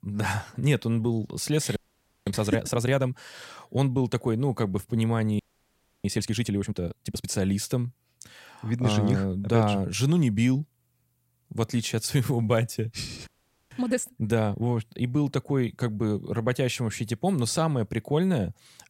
Э, да. Нет, он был слесарем с разрядом. Он был такой, ну, как бы в понимании сельских жителей, в общем-то, типа специалистом. Видно жених. Да, жену не бил. В отличие от своего батя. Модест. Да, вот. И был такой, как бы, работящим вообще типом. Но самое прикольное,